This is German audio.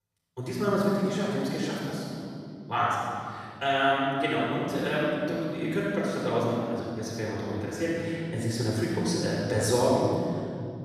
Und diesmal haben wir es wirklich geschafft. Wir haben es geschafft, das zu tun. Wahnsinn. Ähm, genau. Und ähm, du, ihr könnt praktisch da draußen, also wer sich für darum interessiert, sich so eine Freakbox äh, besorgen.